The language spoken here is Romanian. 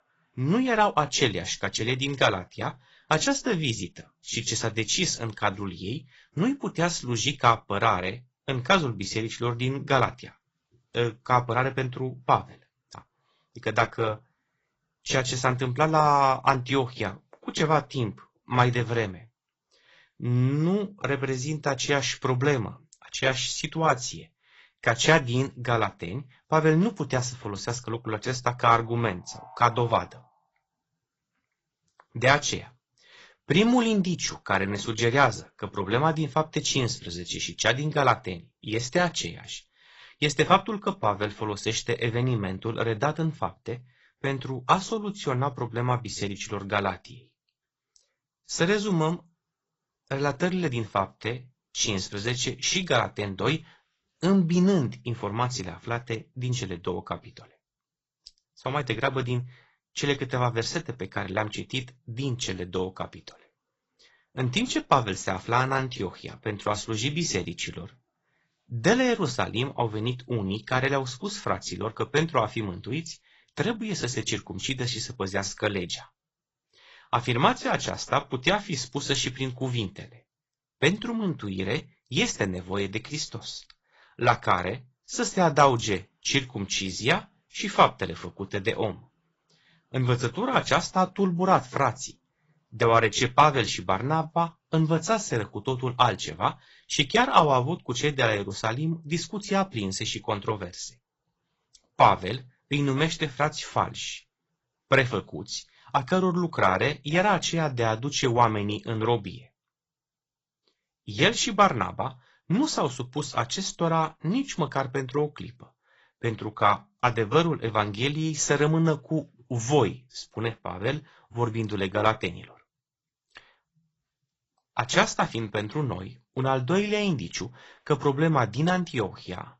nu erau aceleași ca cele din Galatia, această vizită și ce s-a decis în cadrul ei nu i- putea sluji ca apărare în cazul bisericilor din Galatia ca apărare pentru Pavel. Da. Adică dacă ceea ce s-a întâmplat la Antiohia cu ceva timp mai devreme nu reprezintă aceeași problemă, aceeași situație ca cea din Galateni, Pavel nu putea să folosească lucrul acesta ca argument sau ca dovadă. De aceea, primul indiciu care ne sugerează că problema din fapte 15 și cea din Galateni este aceeași este faptul că Pavel folosește evenimentul redat în fapte pentru a soluționa problema bisericilor Galatiei. Să rezumăm relatările din fapte 15 și Galaten 2, îmbinând informațiile aflate din cele două capitole. Sau mai degrabă din cele câteva versete pe care le-am citit din cele două capitole. În timp ce Pavel se afla în Antiohia pentru a sluji bisericilor, de la Ierusalim au venit unii care le-au spus fraților că pentru a fi mântuiți trebuie să se circumcidă și să păzească legea. Afirmația aceasta putea fi spusă și prin cuvintele. Pentru mântuire este nevoie de Hristos, la care să se adauge circumcizia și faptele făcute de om. Învățătura aceasta a tulburat frații, deoarece Pavel și Barnaba Învățaseră cu totul altceva și chiar au avut cu cei de la Ierusalim discuții aprinse și controverse. Pavel îi numește frați falși, prefăcuți, a căror lucrare era aceea de a aduce oamenii în robie. El și Barnaba nu s-au supus acestora nici măcar pentru o clipă, pentru ca adevărul Evangheliei să rămână cu voi, spune Pavel, vorbindu-le galatenilor. Aceasta fiind pentru noi un al doilea indiciu că problema din Antiohia